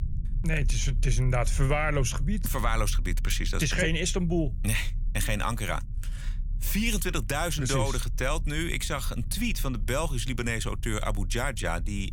Nee, het is, het is inderdaad verwaarloosd gebied. Verwaarloosd gebied, precies. Het is de... geen Istanbul. Nee. En geen Ankara. 24.000 precies. doden geteld nu. Ik zag een tweet van de Belgisch-Libanese auteur Abu Jarja. Die